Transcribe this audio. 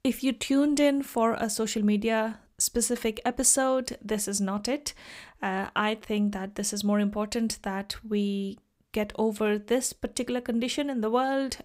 if you tuned in for a social media specific episode this is not it uh, i think that this is more important that we get over this particular condition in the world